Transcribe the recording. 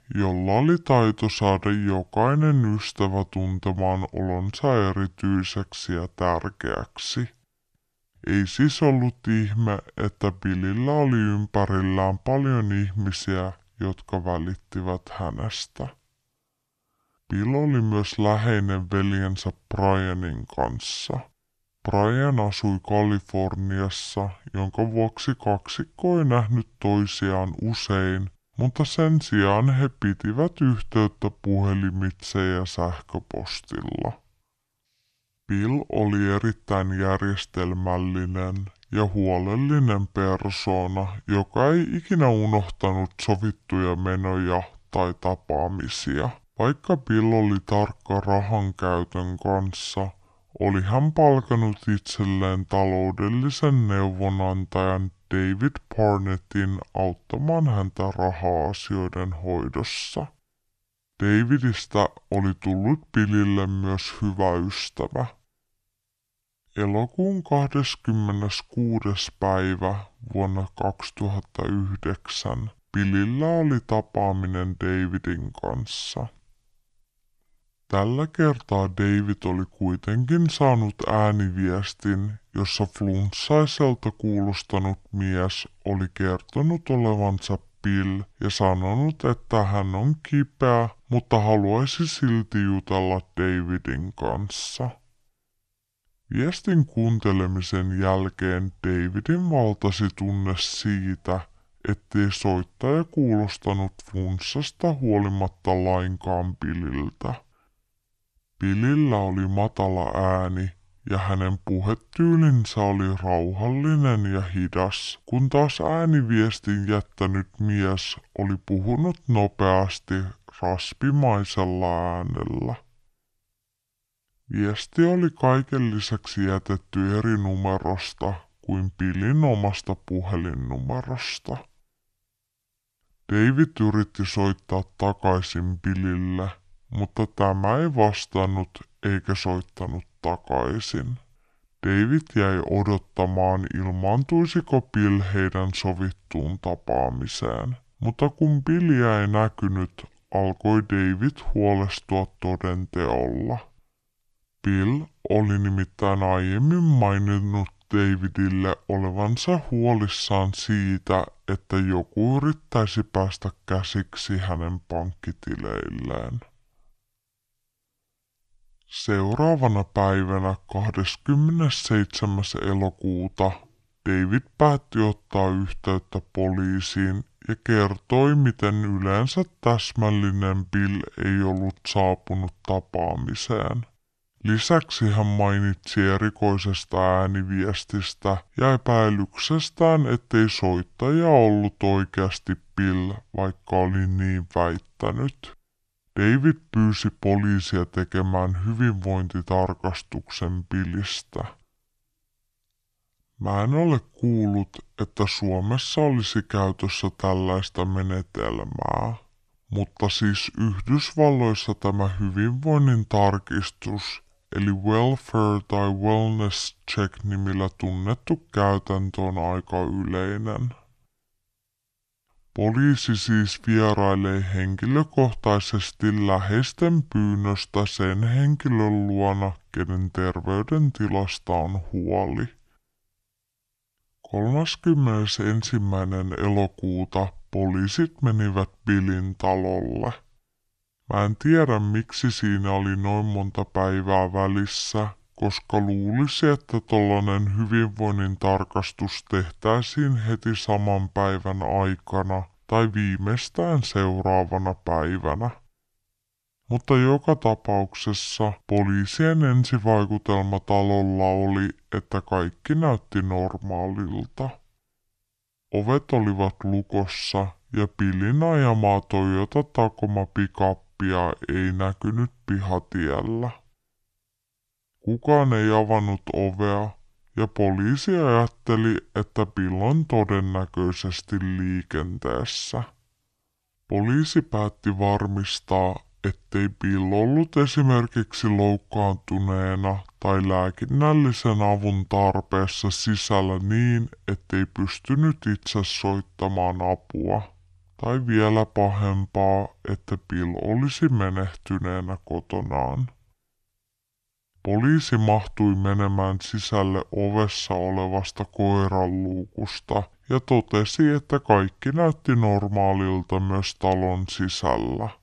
jolla oli taito saada jokainen ystävä tuntemaan olonsa erityiseksi ja tärkeäksi. Ei siis ollut ihme, että Pilillä oli ympärillään paljon ihmisiä, jotka välittivät hänestä. Bill oli myös läheinen veljensä Brianin kanssa. Brian asui Kaliforniassa, jonka vuoksi kaksikko ei nähnyt toisiaan usein, mutta sen sijaan he pitivät yhteyttä puhelimitse ja sähköpostilla. Bill oli erittäin järjestelmällinen ja huolellinen persoona, joka ei ikinä unohtanut sovittuja menoja tai tapaamisia. Vaikka Bill oli tarkka rahan käytön kanssa, oli hän palkanut itselleen taloudellisen neuvonantajan David Parnettin auttamaan häntä raha-asioiden hoidossa. Davidistä oli tullut Pilille myös hyvä ystävä. Elokuun 26. päivä vuonna 2009 Pilillä oli tapaaminen Davidin kanssa. Tällä kertaa David oli kuitenkin saanut ääniviestin, jossa flunsaiselta kuulostanut mies oli kertonut olevansa Pil ja sanonut, että hän on kipeä, mutta haluaisi silti jutella Davidin kanssa. Viestin kuuntelemisen jälkeen Davidin valtasi tunne siitä, ettei soittaja kuulostanut funssasta huolimatta lainkaan pililtä. Pilillä oli matala ääni, ja hänen puhetyylinsä oli rauhallinen ja hidas, kun taas ääniviestin jättänyt mies oli puhunut nopeasti raspimaisella äänellä. Viesti oli kaiken lisäksi jätetty eri numerosta kuin pilin omasta puhelinnumerosta. David yritti soittaa takaisin pilille, mutta tämä ei vastannut eikä soittanut takaisin. David jäi odottamaan, ilmaantuisiko Bill heidän sovittuun tapaamiseen, mutta kun Bill ei näkynyt, alkoi David huolestua todenteolla. Bill oli nimittäin aiemmin maininnut Davidille olevansa huolissaan siitä, että joku yrittäisi päästä käsiksi hänen pankkitileilleen. Seuraavana päivänä 27. elokuuta David päätti ottaa yhteyttä poliisiin ja kertoi, miten yleensä täsmällinen Bill ei ollut saapunut tapaamiseen. Lisäksi hän mainitsi erikoisesta ääniviestistä ja epäilyksestään, ettei soittaja ollut oikeasti pil, vaikka oli niin väittänyt. David pyysi poliisia tekemään hyvinvointitarkastuksen pilistä. Mä en ole kuullut, että Suomessa olisi käytössä tällaista menetelmää, mutta siis Yhdysvalloissa tämä hyvinvoinnin tarkistus, eli welfare tai wellness check nimillä tunnettu käytäntö on aika yleinen. Poliisi siis vierailee henkilökohtaisesti lähesten pyynnöstä sen henkilön luona, kenen terveydentilasta on huoli. 31. elokuuta poliisit menivät Billin talolle. Mä en tiedä, miksi siinä oli noin monta päivää välissä, koska luulisi, että tollainen hyvinvoinnin tarkastus tehtäisiin heti saman päivän aikana tai viimeistään seuraavana päivänä. Mutta joka tapauksessa poliisien ensivaikutelma talolla oli, että kaikki näytti normaalilta ovet olivat lukossa ja pilin ajamaa Toyota Tacoma pikappia ei näkynyt pihatiellä. Kukaan ei avannut ovea ja poliisi ajatteli, että Bill on todennäköisesti liikenteessä. Poliisi päätti varmistaa, ettei pil ollut esimerkiksi loukkaantuneena tai lääkinnällisen avun tarpeessa sisällä niin, ettei pystynyt itse soittamaan apua, tai vielä pahempaa, että Bill olisi menehtyneenä kotonaan. Poliisi mahtui menemään sisälle ovessa olevasta koiran ja totesi, että kaikki näytti normaalilta myös talon sisällä.